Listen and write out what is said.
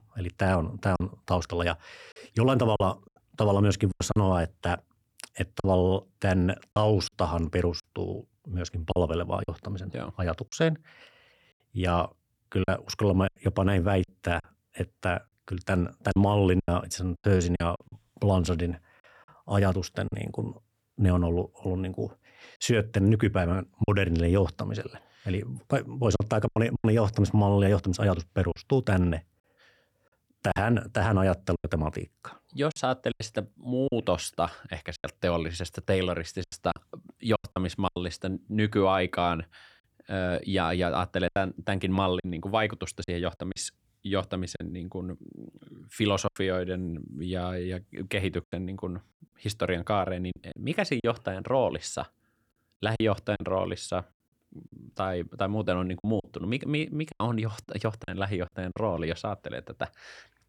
Eli tämä on, tämä on taustalla. Ja jollain tavalla, tavalla myöskin voi sanoa, että, että tavallaan tämän taustahan perustuu myöskin palvelevaa johtamisen Joo. ajatukseen. Ja kyllä uskallan jopa näin väittää, että kyllä tämän, tämän mallin ja itse asiassa Hörsin ja Blanzardin ajatusten, niin kuin, ne on ollut, ollut niin kuin nykypäivän modernille johtamiselle. Eli voi sanoa, että aika moni, moni johtamismalli ja johtamisajatus perustuu tänne tähän, tähän ajatteluun ja tematiikkaan. Jos ajattelee sitä muutosta ehkä sieltä teollisesta, tayloristisesta johtamismallista nykyaikaan ja, ja ajattelee tämän, tämänkin mallin niin kuin vaikutusta siihen johtamisen niin kuin filosofioiden ja, ja kehityksen niin kuin historian kaareen, niin mikä siinä johtajan roolissa, lähijohtajan roolissa tai, tai muuten on niin muuttunut? Mikä on johtajan, lähijohtajan rooli, jos ajattelee tätä